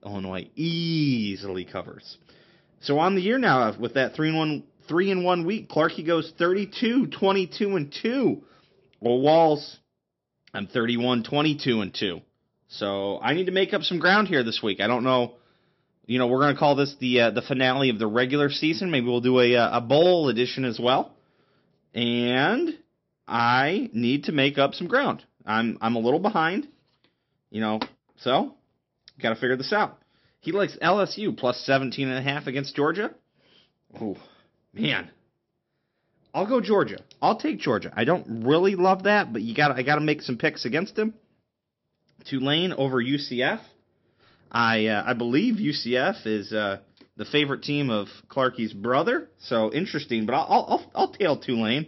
Illinois easily covers. So on the year now with that three and one three and one week Clarkie goes 32 22 and two well walls I'm 31 22 and two so I need to make up some ground here this week I don't know you know we're gonna call this the uh, the finale of the regular season maybe we'll do a a bowl edition as well and I need to make up some ground I'm I'm a little behind you know so gotta figure this out he likes LSU plus 17 and a half against Georgia Oh. Man. I'll go Georgia. I'll take Georgia. I don't really love that, but you got I got to make some picks against him. Tulane over UCF. I uh, I believe UCF is uh, the favorite team of Clarky's brother, so interesting, but I I'll I'll, I'll I'll tail Tulane,